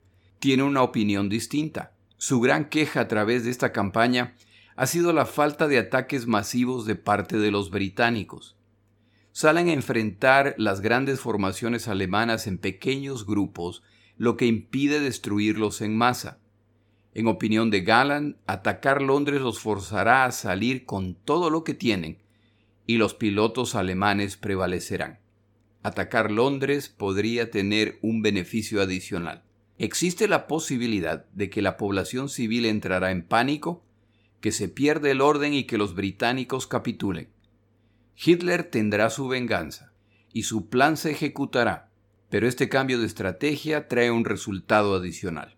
tiene una opinión distinta. Su gran queja a través de esta campaña ha sido la falta de ataques masivos de parte de los británicos. Salen a enfrentar las grandes formaciones alemanas en pequeños grupos, lo que impide destruirlos en masa. En opinión de Galán, atacar Londres los forzará a salir con todo lo que tienen y los pilotos alemanes prevalecerán. Atacar Londres podría tener un beneficio adicional. Existe la posibilidad de que la población civil entrará en pánico, que se pierda el orden y que los británicos capitulen. Hitler tendrá su venganza y su plan se ejecutará, pero este cambio de estrategia trae un resultado adicional.